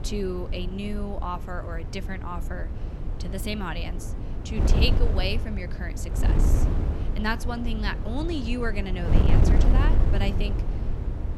to a new offer or a different offer to the same audience to take away from your current success and that's one thing that only you are going to know the answer to that but i think